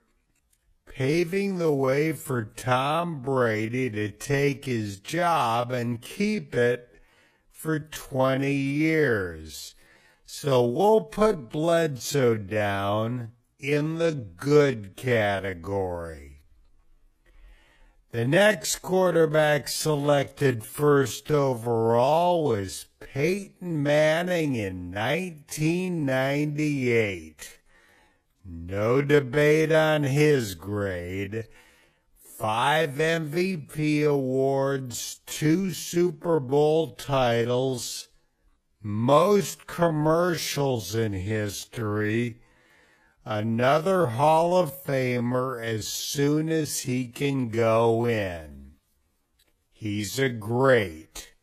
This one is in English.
paving the way for Tom Brady to take his job and keep it for 20 years. So we'll put Bledsoe down in the good category. The next quarterback selected first overall was Peyton Manning in 1998. No debate on his grade. Five MVP awards, two Super Bowl titles, most commercials in history, another Hall of Famer as soon as he can go in. He's a great.